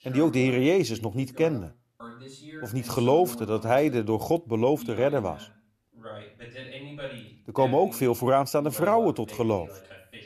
en die ook de Heer Jezus nog niet kenden, of niet geloofden dat Hij de door God beloofde redder was. Er komen ook veel vooraanstaande vrouwen tot geloof.